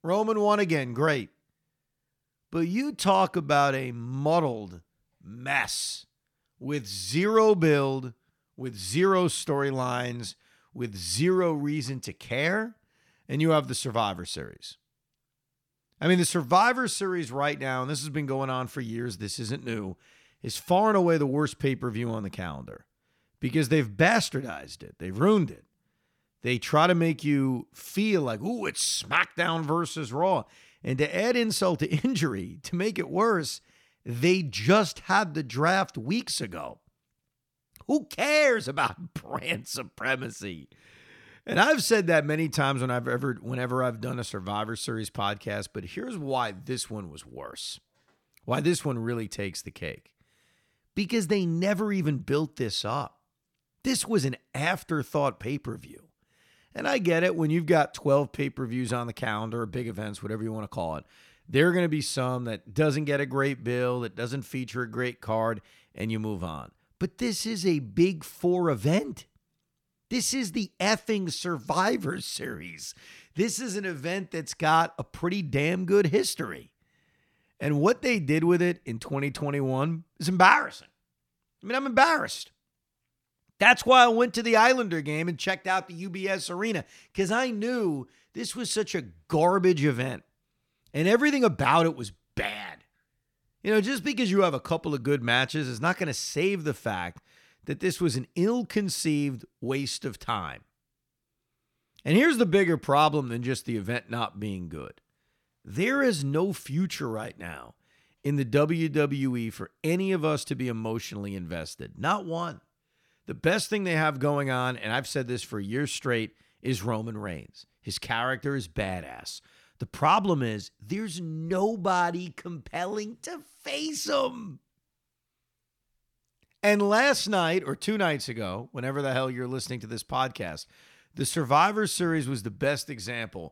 Roman won again, great. But you talk about a muddled mess. With zero build, with zero storylines, with zero reason to care, and you have the Survivor Series. I mean, the Survivor Series right now, and this has been going on for years, this isn't new, is far and away the worst pay per view on the calendar because they've bastardized it. They've ruined it. They try to make you feel like, ooh, it's SmackDown versus Raw. And to add insult to injury, to make it worse, they just had the draft weeks ago who cares about brand supremacy and i've said that many times when i've ever whenever i've done a survivor series podcast but here's why this one was worse why this one really takes the cake because they never even built this up this was an afterthought pay-per-view and i get it when you've got 12 pay-per-views on the calendar or big events whatever you want to call it There're gonna be some that doesn't get a great bill, that doesn't feature a great card, and you move on. But this is a big four event. This is the effing Survivor Series. This is an event that's got a pretty damn good history, and what they did with it in 2021 is embarrassing. I mean, I'm embarrassed. That's why I went to the Islander game and checked out the UBS Arena because I knew this was such a garbage event. And everything about it was bad. You know, just because you have a couple of good matches is not going to save the fact that this was an ill conceived waste of time. And here's the bigger problem than just the event not being good there is no future right now in the WWE for any of us to be emotionally invested. Not one. The best thing they have going on, and I've said this for years straight, is Roman Reigns. His character is badass. The problem is, there's nobody compelling to face him. And last night or two nights ago, whenever the hell you're listening to this podcast, the Survivor Series was the best example